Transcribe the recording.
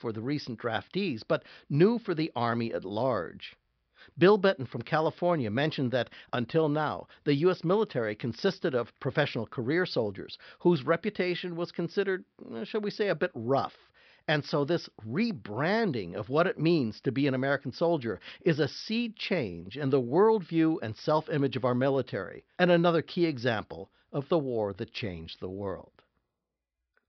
the recent draftees, but new for the Army at large. Bill Benton from California mentioned that, until now, the U.S. military consisted of professional career soldiers whose reputation was considered, shall we say, a bit rough. And so this rebranding of what it means to be an American soldier is a seed change in the worldview and self-image of our military and another key example of the war that changed the world.